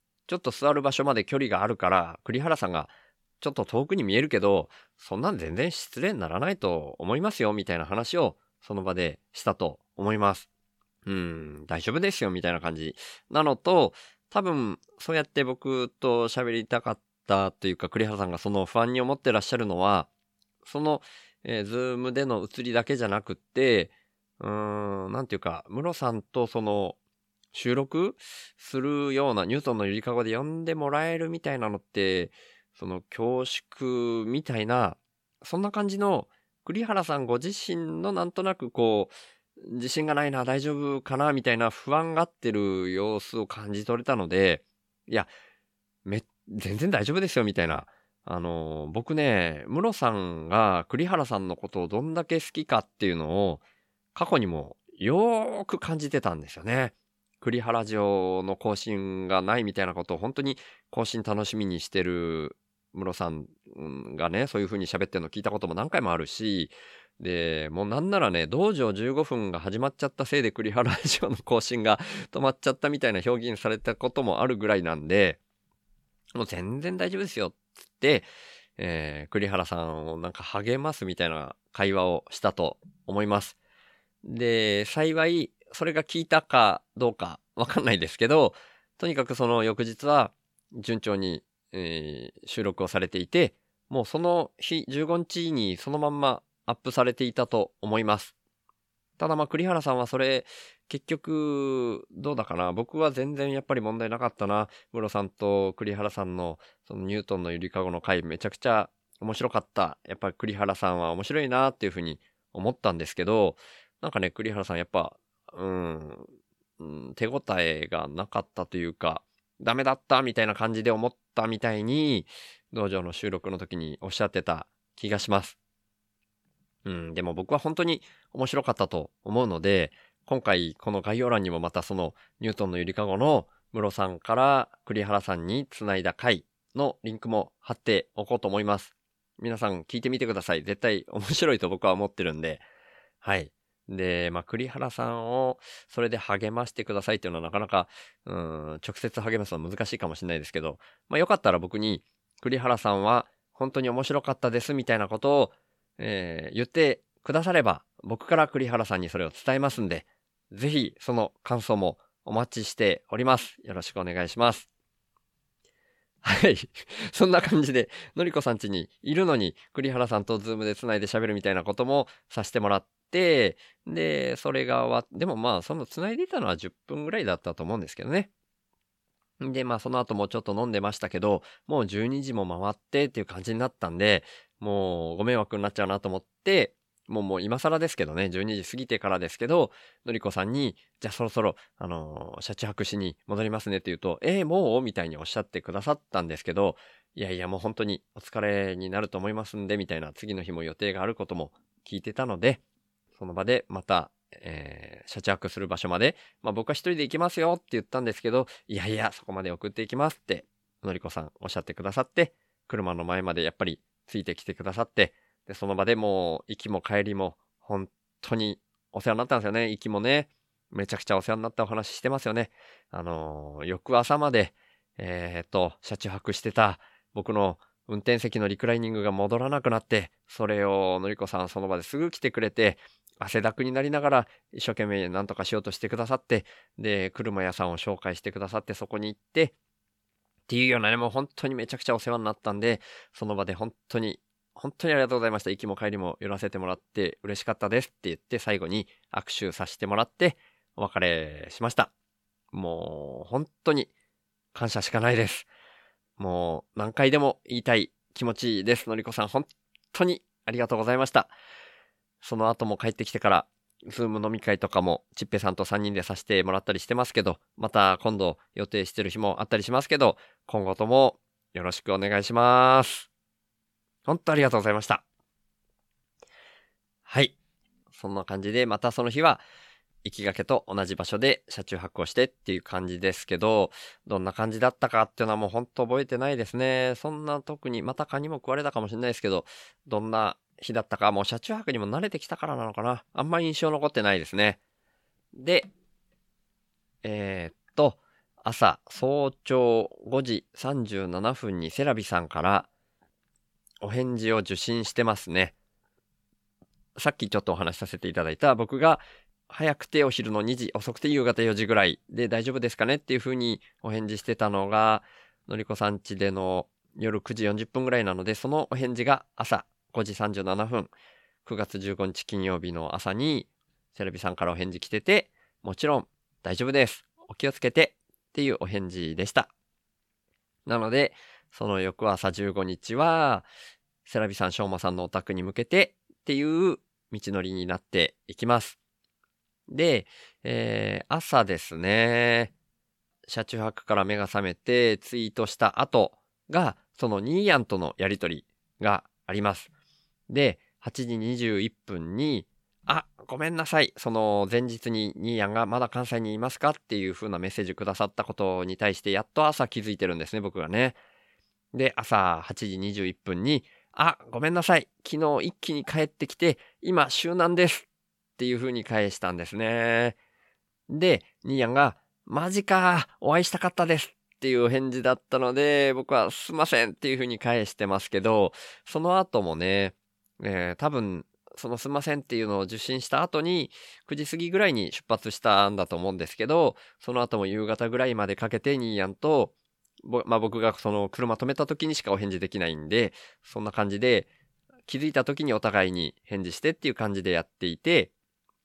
ちょっと座る場所まで距離があるから、栗原さんが、ちょっと遠くに見えるけど、そんなん全然失礼にならないと思いますよ、みたいな話をその場でしたと思います。うん、大丈夫ですよ、みたいな感じなのと、多分、そうやって僕と喋りたかったというか、栗原さんがその不安に思ってらっしゃるのは、その、ズームでの移りだけじゃなくって、うーん、なんていうか、ムロさんとその、収録するような、ニュートンのゆりかごで呼んでもらえるみたいなのって、その恐縮みたいな、そんな感じの栗原さんご自身のなんとなくこう、自信がないな、大丈夫かな、みたいな不安がってる様子を感じ取れたので、いや、め、全然大丈夫ですよ、みたいな。あの、僕ね、ムロさんが栗原さんのことをどんだけ好きかっていうのを過去にもよーく感じてたんですよね。栗原城の更新がないみたいなことを本当に更新楽しみにしてる室さんがね、そういう風に喋ってんの聞いたことも何回もあるし、で、もうなんならね、道場15分が始まっちゃったせいで栗原愛嬌の更新が止まっちゃったみたいな表現されたこともあるぐらいなんで、もう全然大丈夫ですよ、つって、えー、栗原さんをなんか励ますみたいな会話をしたと思います。で、幸い、それが聞いたかどうかわかんないですけど、とにかくその翌日は順調にえー、収録をさされれていてていいもうその日15日にそのの日日にまんまアップされていたと思いますただまあ栗原さんはそれ結局どうだかな僕は全然やっぱり問題なかったな黒さんと栗原さんの,そのニュートンのゆりかごの回めちゃくちゃ面白かったやっぱ栗原さんは面白いなっていうふうに思ったんですけどなんかね栗原さんやっぱうん手応えがなかったというかダメだったみたいな感じで思ったみたいに、道場の収録の時におっしゃってた気がします。うん、でも僕は本当に面白かったと思うので、今回この概要欄にもまたそのニュートンのゆりかごのムロさんから栗原さんにつないだ回のリンクも貼っておこうと思います。皆さん聞いてみてください。絶対面白いと僕は思ってるんで。はい。で、まあ、栗原さんを、それで励ましてくださいというのはなかなか、うん、直接励ますのは難しいかもしれないですけど、まあ、よかったら僕に、栗原さんは、本当に面白かったです、みたいなことを、えー、言ってくだされば、僕から栗原さんにそれを伝えますんで、ぜひ、その感想も、お待ちしております。よろしくお願いします。はい。そんな感じで、のりこさんちにいるのに、栗原さんとズームで繋いで喋るみたいなことも、させてもらって、で,で、それが、でもまあ、その、つないでたのは10分ぐらいだったと思うんですけどね。で、まあ、その後もちょっと飲んでましたけど、もう12時も回ってっていう感じになったんで、もうご迷惑になっちゃうなと思って、もう、もう今更ですけどね、12時過ぎてからですけど、のりこさんに、じゃあそろそろ、あのー、車中泊しに戻りますねって言うと、ええー、もうみたいにおっしゃってくださったんですけど、いやいや、もう本当にお疲れになると思いますんで、みたいな、次の日も予定があることも聞いてたので、その場でまた、えー、車中泊する場所まで、まあ、僕は一人で行きますよって言ったんですけど、いやいや、そこまで送っていきますって、のりこさんおっしゃってくださって、車の前までやっぱりついてきてくださって、で、その場でもう、きも帰りも、本当にお世話になったんですよね。行きもね、めちゃくちゃお世話になったお話してますよね。あのー、翌朝まで、えー、と、車中泊してた、僕の運転席のリクライニングが戻らなくなって、それをのりこさんその場ですぐ来てくれて、汗だくになりながら一生懸命何とかしようとしてくださって、で、車屋さんを紹介してくださってそこに行って、っていうようなね、もう本当にめちゃくちゃお世話になったんで、その場で本当に、本当にありがとうございました。行きも帰りも寄らせてもらって嬉しかったですって言って最後に握手させてもらってお別れしました。もう本当に感謝しかないです。もう何回でも言いたい気持ちいいです。のりこさん、本当にありがとうございました。その後も帰ってきてから、ズーム飲み会とかも、ちっぺさんと3人でさしてもらったりしてますけど、また今度予定してる日もあったりしますけど、今後ともよろしくお願いします。本当ありがとうございました。はい。そんな感じで、またその日は、行きがけと同じ場所で車中泊をしてっていう感じですけど、どんな感じだったかっていうのはもうほんと覚えてないですね。そんな特に、またカニも食われたかもしれないですけど、どんな日だったか、もう車中泊にも慣れてきたからなのかな。あんまり印象残ってないですね。で、えー、っと、朝、早朝5時37分にセラビさんからお返事を受信してますね。さっきちょっとお話しさせていただいた僕が早くてお昼の2時、遅くて夕方4時ぐらいで大丈夫ですかねっていうふうにお返事してたのが、のりこさんちでの夜9時40分ぐらいなので、そのお返事が朝、5時37分、9月15日金曜日の朝に、セラビさんからお返事来てて、もちろん大丈夫です。お気をつけてっていうお返事でした。なので、その翌朝15日は、セラビさん、ショーマさんのお宅に向けてっていう道のりになっていきます。で、えー、朝ですね、車中泊から目が覚めてツイートした後が、そのニーヤンとのやりとりがあります。で、8時21分に、あ、ごめんなさい。その前日にニーヤンがまだ関西にいますかっていう風なメッセージくださったことに対してやっと朝気づいてるんですね、僕がね。で、朝8時21分に、あ、ごめんなさい。昨日一気に帰ってきて、今、終難です。っていう風に返したんですね。で、ニーヤンが、マジか。お会いしたかったです。っていう返事だったので、僕はすいません。っていう風に返してますけど、その後もね、えー、多分そのすんませんっていうのを受信した後に、9時過ぎぐらいに出発したんだと思うんですけど、その後も夕方ぐらいまでかけて、ニやヤンと、ぼまあ、僕がその車止めた時にしかお返事できないんで、そんな感じで、気づいた時にお互いに返事してっていう感じでやっていて